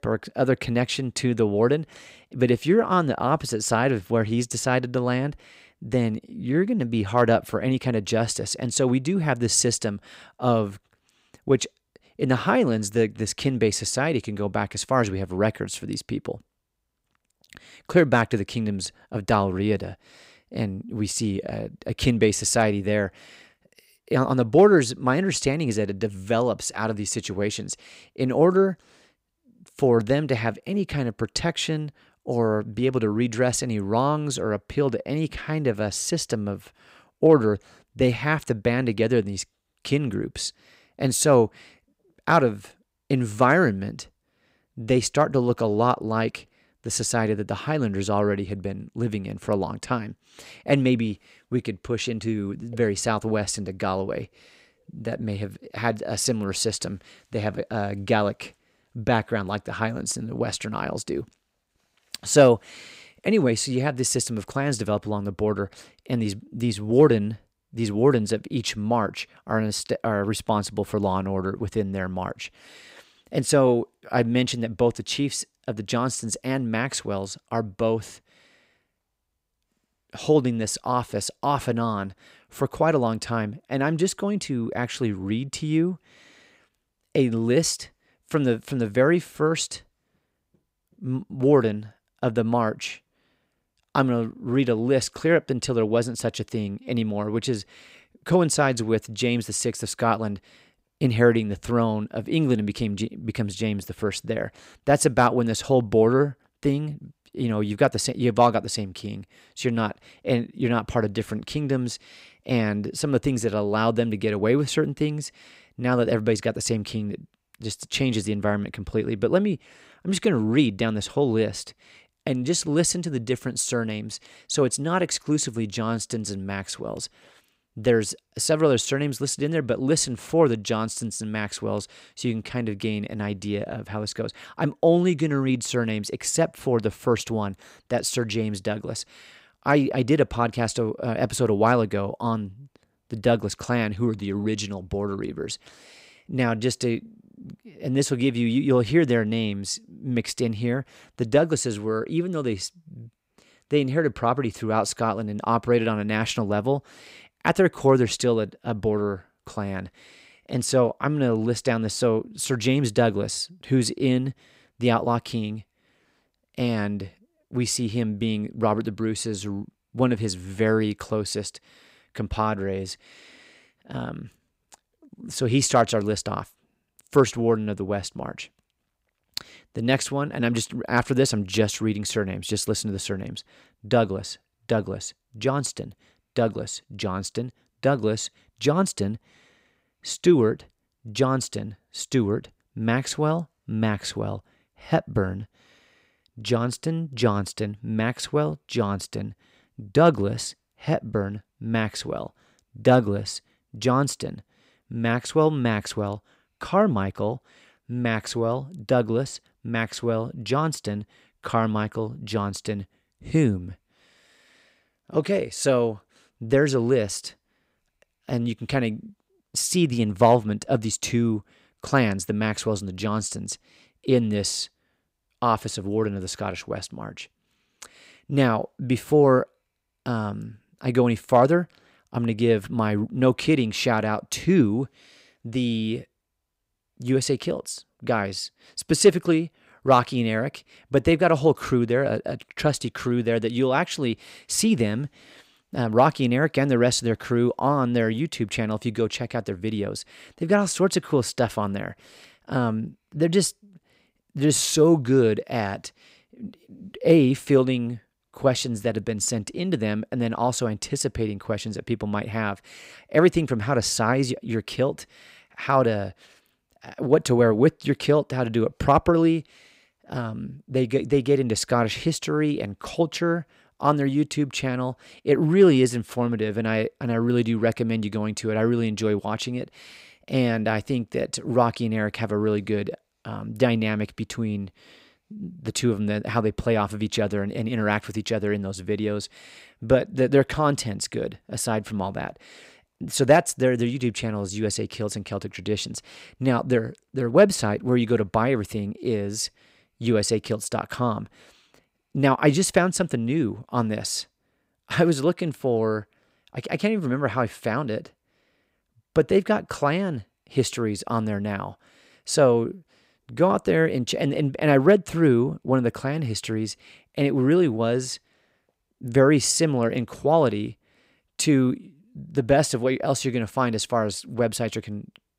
or other connection to the warden. But if you're on the opposite side of where he's decided to land, then you're going to be hard up for any kind of justice. And so, we do have this system of which in the highlands, the, this kin based society can go back as far as we have records for these people. Clear back to the kingdoms of Dalriada, and we see a, a kin based society there. On the borders, my understanding is that it develops out of these situations. In order for them to have any kind of protection or be able to redress any wrongs or appeal to any kind of a system of order, they have to band together in these kin groups. And so, out of environment, they start to look a lot like the society that the highlanders already had been living in for a long time and maybe we could push into the very southwest into galloway that may have had a similar system they have a gallic background like the highlands and the western isles do so anyway so you have this system of clans develop along the border and these these warden these wardens of each march are, in a st- are responsible for law and order within their march and so i mentioned that both the chiefs of the Johnston's and Maxwell's are both holding this office off and on for quite a long time and I'm just going to actually read to you a list from the from the very first m- warden of the march I'm going to read a list clear up until there wasn't such a thing anymore which is coincides with James the 6th of Scotland Inheriting the throne of England and became becomes James the first. There, that's about when this whole border thing—you know—you've got the same. You've all got the same king, so you're not and you're not part of different kingdoms. And some of the things that allowed them to get away with certain things now that everybody's got the same king that just changes the environment completely. But let me—I'm just going to read down this whole list and just listen to the different surnames. So it's not exclusively Johnstons and Maxwells. There's several other surnames listed in there, but listen for the Johnstons and Maxwells so you can kind of gain an idea of how this goes. I'm only going to read surnames except for the first one that's Sir James Douglas. I, I did a podcast episode a while ago on the Douglas clan, who were the original Border Reavers. Now, just to, and this will give you, you'll hear their names mixed in here. The Douglases were, even though they, they inherited property throughout Scotland and operated on a national level. At their core, they're still a, a border clan. And so I'm going to list down this. So, Sir James Douglas, who's in The Outlaw King, and we see him being Robert the Bruce's one of his very closest compadres. Um, so, he starts our list off First Warden of the West March. The next one, and I'm just after this, I'm just reading surnames. Just listen to the surnames Douglas, Douglas, Johnston. Douglas Johnston Douglas Johnston Stewart Johnston Stewart Maxwell Maxwell Hepburn Johnston Johnston Maxwell Johnston Douglas Hepburn Maxwell Douglas Johnston Maxwell Maxwell, Maxwell Carmichael Maxwell Douglas Maxwell Johnston Carmichael Johnston Hume Okay so there's a list, and you can kind of see the involvement of these two clans, the Maxwells and the Johnstons, in this office of Warden of the Scottish West March. Now, before um, I go any farther, I'm going to give my no kidding shout out to the USA Kilts guys, specifically Rocky and Eric, but they've got a whole crew there, a, a trusty crew there that you'll actually see them. Um, Rocky and Eric and the rest of their crew on their YouTube channel. If you go check out their videos, they've got all sorts of cool stuff on there. Um, they're just they're just so good at a fielding questions that have been sent into them, and then also anticipating questions that people might have. Everything from how to size your kilt, how to what to wear with your kilt, how to do it properly. Um, they get, they get into Scottish history and culture. On their YouTube channel, it really is informative, and I and I really do recommend you going to it. I really enjoy watching it, and I think that Rocky and Eric have a really good um, dynamic between the two of them, that, how they play off of each other and, and interact with each other in those videos. But the, their content's good, aside from all that. So that's their their YouTube channel is USA Kilts and Celtic Traditions. Now their their website where you go to buy everything is USAKilts.com. Now I just found something new on this. I was looking for. I, I can't even remember how I found it, but they've got clan histories on there now. So go out there and, ch- and and and I read through one of the clan histories, and it really was very similar in quality to the best of what else you're going to find as far as websites are con,